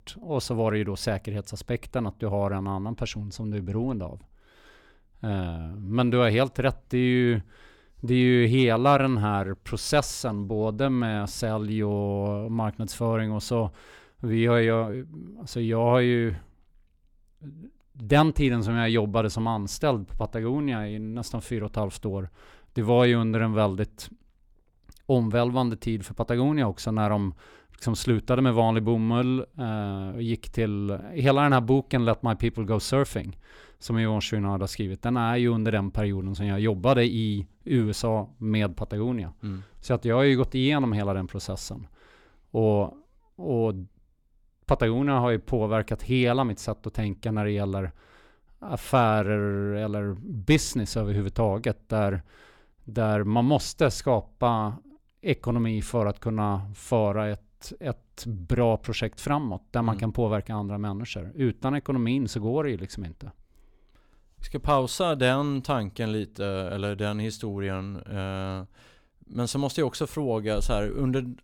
Och så var det ju då säkerhetsaspekten att du har en annan person som du är beroende av. Uh, men du har helt rätt. Det är, ju, det är ju hela den här processen både med sälj och marknadsföring och så. Vi har ju, alltså jag har ju. Den tiden som jag jobbade som anställd på Patagonia i nästan fyra och ett halvt år. Det var ju under en väldigt omvälvande tid för Patagonia också när de liksom slutade med vanlig bomull och äh, gick till hela den här boken Let My People Go Surfing som jag Schunard har skrivit. Den är ju under den perioden som jag jobbade i USA med Patagonia. Mm. Så att jag har ju gått igenom hela den processen. Och, och Patagonia har ju påverkat hela mitt sätt att tänka när det gäller affärer eller business överhuvudtaget där, där man måste skapa ekonomi för att kunna föra ett, ett bra projekt framåt där man mm. kan påverka andra människor. Utan ekonomin så går det ju liksom inte. Vi ska pausa den tanken lite eller den historien. Men så måste jag också fråga så här under